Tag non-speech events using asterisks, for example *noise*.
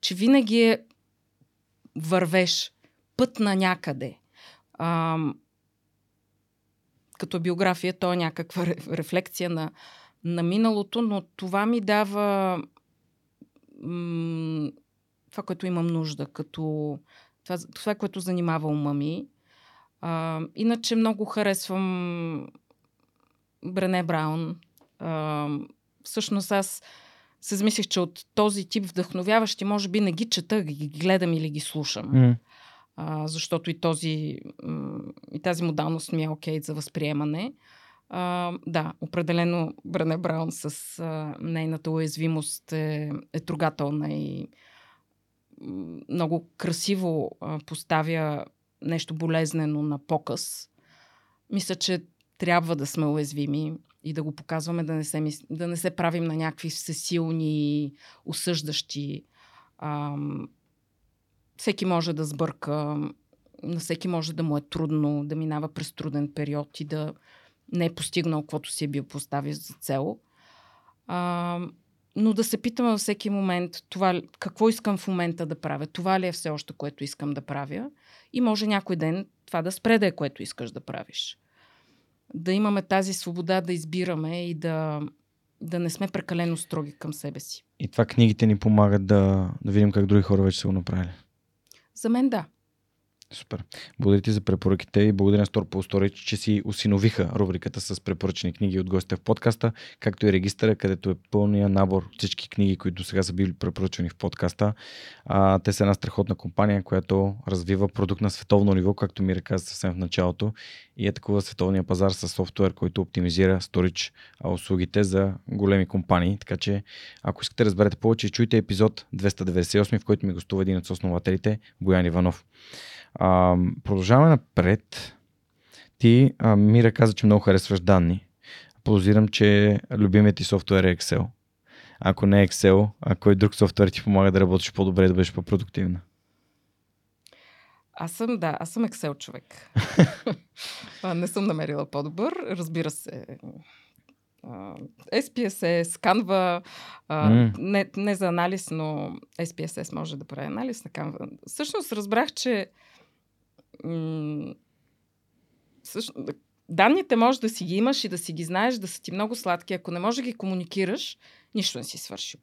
че винаги вървеш път на някъде. Uh, като биография, то е някаква рефлексия на, на миналото, но това ми дава. М- това, което имам нужда, като това, това което занимава ума ми. А, иначе много харесвам Брене Браун. А, всъщност аз се замислих, че от този тип вдъхновяващи може би не ги чета, ги гледам или ги слушам. Yeah. А, защото и този, и тази модалност ми е окей okay за възприемане. А, да, определено Брене Браун с нейната уязвимост е, е трогателна и много красиво а, поставя нещо болезнено на показ. Мисля, че трябва да сме уязвими и да го показваме, да не се, да не се правим на някакви всесилни осъждащи. А, всеки може да сбърка, на всеки може да му е трудно да минава през труден период и да не е постигнал каквото си е бил поставил за цел. А, но да се питаме във всеки момент, това, какво искам в момента да правя, това ли е все още, което искам да правя, и може някой ден това да спре да е, което искаш да правиш. Да имаме тази свобода да избираме и да, да не сме прекалено строги към себе си. И това книгите ни помагат да, да видим как други хора вече са го направили. За мен да. Супер. Благодаря за препоръките и благодаря на Стор че си усиновиха рубриката с препоръчени книги от гостите в подкаста, както и регистъра, където е пълния набор всички книги, които сега са били препоръчени в подкаста. А, те са една страхотна компания, която развива продукт на световно ниво, както ми каза съвсем в началото. И е такова световния пазар с софтуер, който оптимизира Storage услугите за големи компании. Така че, ако искате да разберете повече, чуйте епизод 298, в който ми гостува един от основателите Боян Иванов. Uh, продължаваме напред. Ти, uh, Мира, каза, че много харесваш данни. Полозирам, че любимият ти софтуер е Excel. Ако не е Excel, ако и е друг софтуер ти помага да работиш по-добре и да бъдеш по-продуктивна. Аз съм, да, аз съм Excel човек. *laughs* *laughs* не съм намерила по-добър, разбира се. Uh, SPSS, Canva, uh, mm. не, не за анализ, но SPSS може да прави анализ на Canva. Същност разбрах, че М- също, да, данните може да си ги имаш и да си ги знаеш, да са ти много сладки. Ако не можеш да ги комуникираш, нищо не си свършил.